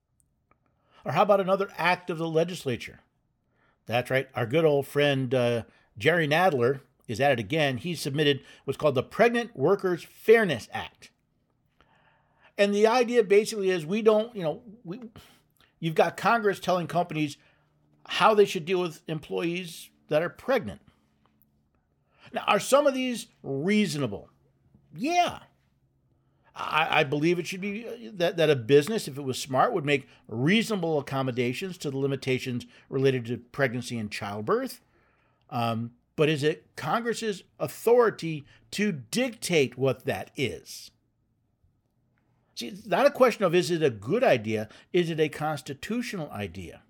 Or how about another act of the legislature? That's right. Our good old friend uh, Jerry Nadler is at it again. He submitted what's called the Pregnant Workers Fairness Act. And the idea basically is we don't, you know, we you've got Congress telling companies how they should deal with employees that are pregnant. Now, are some of these reasonable? Yeah. I believe it should be that a business, if it was smart, would make reasonable accommodations to the limitations related to pregnancy and childbirth. Um, but is it Congress's authority to dictate what that is? See, it's not a question of is it a good idea, is it a constitutional idea?